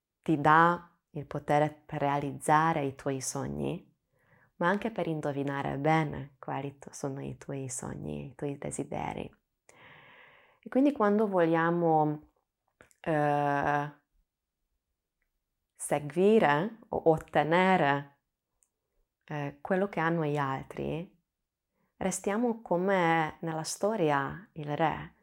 ti dà il potere per realizzare i tuoi sogni ma anche per indovinare bene quali t- sono i tuoi sogni i tuoi desideri e quindi quando vogliamo Uh, seguire o ottenere uh, quello che hanno gli altri, restiamo come nella storia il re